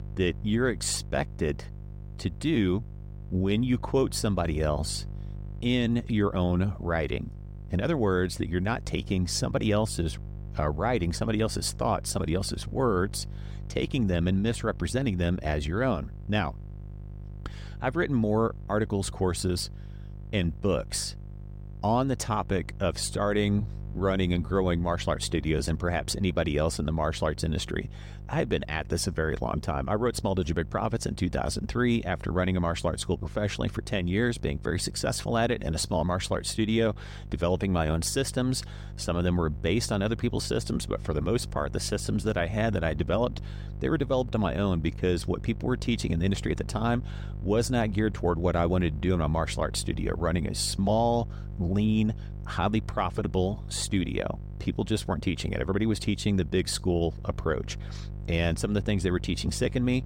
that you're expected to do when you quote somebody else in your own writing in other words that you're not taking somebody else's uh, writing somebody else's thoughts, somebody else's words, taking them and misrepresenting them as your own. Now, I've written more articles, courses, and books on the topic of starting running and growing martial arts studios and perhaps anybody else in the martial arts industry i've been at this a very long time i wrote small to big profits in 2003 after running a martial arts school professionally for 10 years being very successful at it and a small martial arts studio developing my own systems some of them were based on other people's systems but for the most part the systems that i had that i developed they were developed on my own because what people were teaching in the industry at the time was not geared toward what i wanted to do in my martial arts studio running a small lean Highly profitable studio. People just weren't teaching it. Everybody was teaching the big school approach. And some of the things they were teaching sickened me.